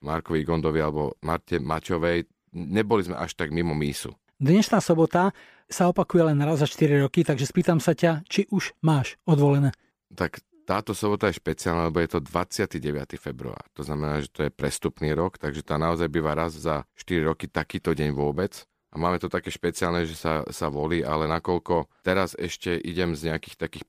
Markovi Gondovi alebo Marte Mačovej, neboli sme až tak mimo mísu. Dnešná sobota sa opakuje len raz za 4 roky, takže spýtam sa ťa, či už máš odvolené. Tak táto sobota je špeciálna, lebo je to 29. február. To znamená, že to je prestupný rok, takže tá naozaj býva raz za 4 roky takýto deň vôbec. A máme to také špeciálne, že sa, sa volí, ale nakoľko teraz ešte idem z nejakých takých